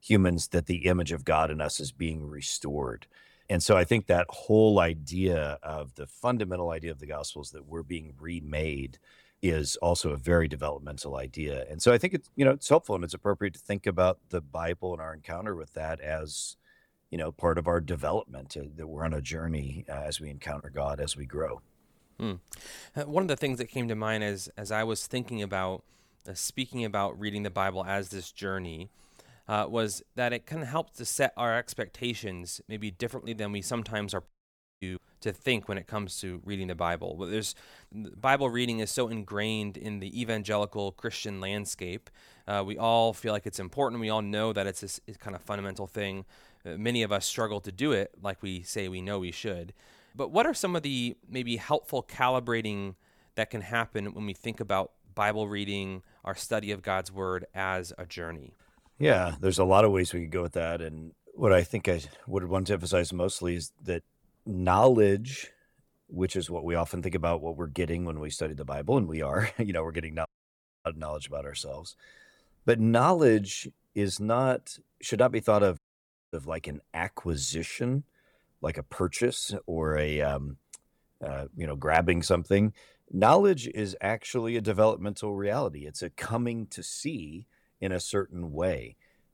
humans, that the image of God in us is being restored. And so I think that whole idea of the fundamental idea of the Gospels that we're being remade is also a very developmental idea. And so I think it's, you know, it's helpful and it's appropriate to think about the Bible and our encounter with that as you know, part of our development, that we're on a journey as we encounter God, as we grow. Hmm. one of the things that came to mind as, as i was thinking about uh, speaking about reading the bible as this journey uh, was that it kind of helps to set our expectations maybe differently than we sometimes are primed to, to think when it comes to reading the bible but well, there's bible reading is so ingrained in the evangelical christian landscape uh, we all feel like it's important we all know that it's this it's kind of fundamental thing uh, many of us struggle to do it like we say we know we should but what are some of the maybe helpful calibrating that can happen when we think about bible reading our study of god's word as a journey yeah there's a lot of ways we could go with that and what i think i would want to emphasize mostly is that knowledge which is what we often think about what we're getting when we study the bible and we are you know we're getting knowledge god knowledge about ourselves but knowledge is not should not be thought of of like an acquisition like a purchase or a, um, uh, you know, grabbing something. Knowledge is actually a developmental reality. It's a coming to see in a certain way.